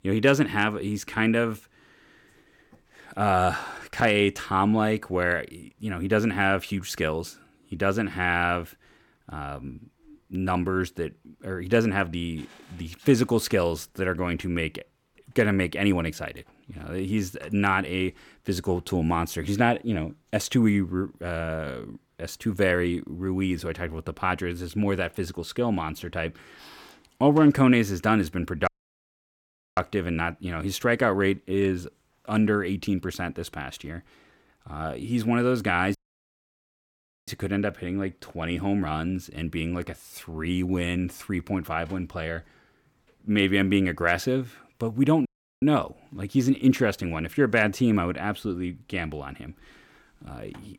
know, he doesn't have, he's kind of. Uh, Kaye Tom like where you know he doesn't have huge skills he doesn't have um, numbers that or he doesn't have the the physical skills that are going to make going to make anyone excited you know he's not a physical tool monster he's not you know S2 uh very Ruiz who I talked about the Padres is more that physical skill monster type Ron Koney's has done has been productive and not you know his strikeout rate is under 18% this past year uh, he's one of those guys who could end up hitting like 20 home runs and being like a three win, 3.5 win player. Maybe I'm being aggressive, but we don't know. Like, he's an interesting one. If you're a bad team, I would absolutely gamble on him. Uh, he,